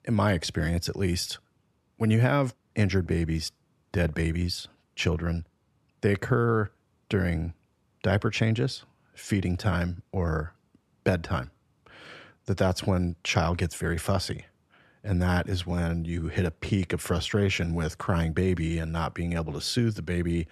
In my experience, at least, when you have injured babies, dead babies, children, they occur during diaper changes, feeding time, or bedtime that that's when child gets very fussy and that is when you hit a peak of frustration with crying baby and not being able to soothe the baby